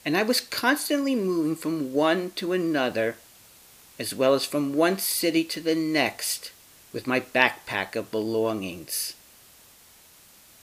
and I was constantly moving from one to another, as well as from one city to the next, with my backpack of belongings.